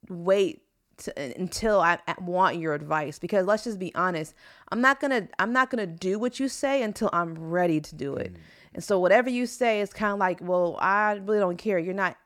wait to, until I, I want your advice because let's just be honest, I'm not gonna I'm not gonna do what you say until I'm ready to do it. Mm. And so whatever you say is kind of like, well, I really don't care. You're not